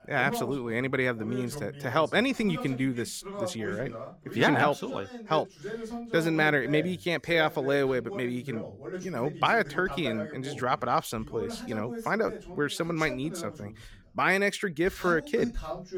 Yeah, absolutely. Anybody have the means to to help? Anything you can do this this year, right? If you yeah, can help, absolutely. help doesn't matter. Maybe you can't pay off a layaway, but maybe you can, you know, buy a turkey and and just drop it off someplace. You know, find out where someone might need something. Buy an extra gift for a kid.